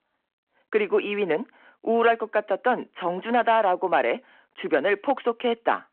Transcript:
그리고 2위는 우울할 것 같았던 정준하다라고 말해. 주변을 폭소케 했다.